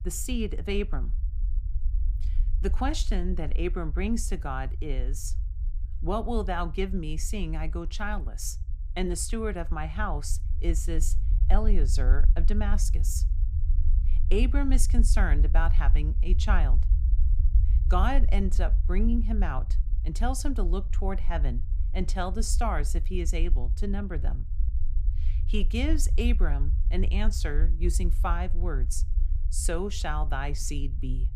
the seed of abram the question that abram brings to god is, "what wilt thou give me, seeing i go childless, and the steward of my house is this eleazar of damascus?" abram is concerned about having a child. god ends up bringing him out and tells him to look toward heaven and tell the stars if he is able to number them. He gives Abram an answer using five words. So shall thy seed be.